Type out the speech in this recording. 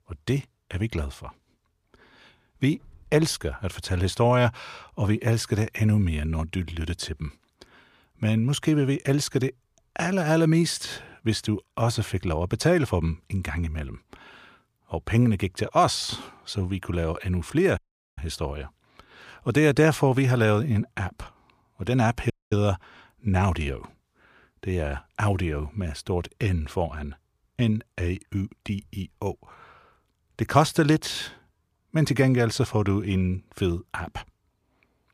Og det er vi glad for. Vi elsker at fortælle historier, og vi elsker det endnu mere, når du lytter til dem. Men måske vil vi elske det aller, aller hvis du også fik lov at betale for dem en gang imellem. Og pengene gik til os, så vi kunne lave endnu flere historier. Og det er derfor, vi har lavet en app den app hedder Naudio. Det er audio med stort N foran. N-A-U-D-I-O. Det koster lidt, men til gengæld så får du en fed app.